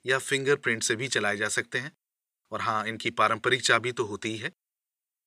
या फिंगरप्रिंट से भी चलाए जा सकते हैं और हाँ इनकी पारंपरिक चाबी तो होती ही है